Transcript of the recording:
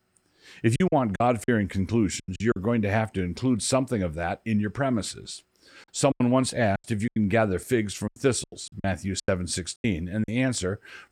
If you want God fearing conclusions, you're going to have to include something of that in your premises. Someone once asked if you can gather figs from thistles, Matthew 7:16, and the answer